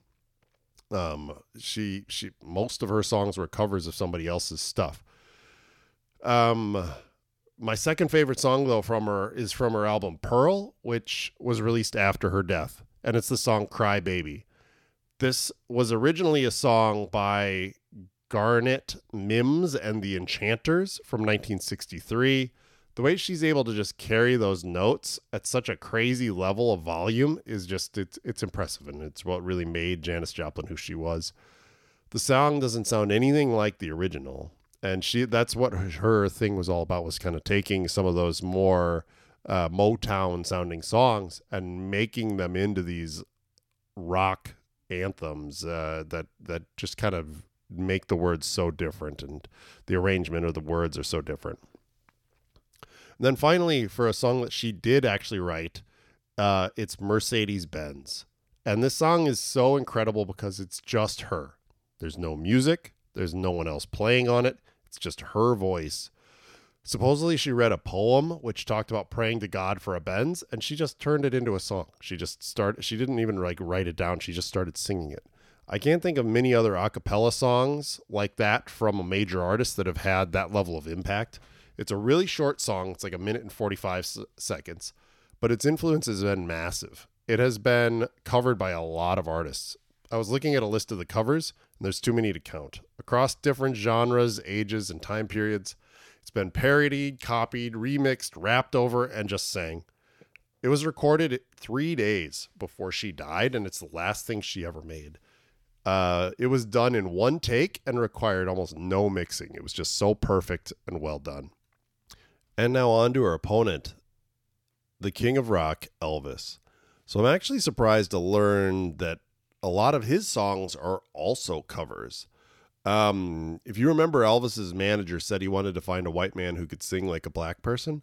Um, she she most of her songs were covers of somebody else's stuff. Um, my second favorite song, though, from her is from her album Pearl, which was released after her death. And it's the song Cry Baby. This was originally a song by Garnet Mims and the Enchanters from 1963 the way she's able to just carry those notes at such a crazy level of volume is just it's, it's impressive and it's what really made janis joplin who she was the song doesn't sound anything like the original and she, that's what her thing was all about was kind of taking some of those more uh, motown sounding songs and making them into these rock anthems uh, that, that just kind of make the words so different and the arrangement of the words are so different then finally for a song that she did actually write uh, it's mercedes benz and this song is so incredible because it's just her there's no music there's no one else playing on it it's just her voice supposedly she read a poem which talked about praying to god for a benz and she just turned it into a song she just started she didn't even like write it down she just started singing it i can't think of many other a cappella songs like that from a major artist that have had that level of impact it's a really short song it's like a minute and 45 s- seconds but its influence has been massive it has been covered by a lot of artists i was looking at a list of the covers and there's too many to count across different genres ages and time periods it's been parodied copied remixed wrapped over and just sang it was recorded three days before she died and it's the last thing she ever made uh, it was done in one take and required almost no mixing it was just so perfect and well done and now, on to our opponent, the king of rock, Elvis. So, I'm actually surprised to learn that a lot of his songs are also covers. Um, if you remember, Elvis's manager said he wanted to find a white man who could sing like a black person.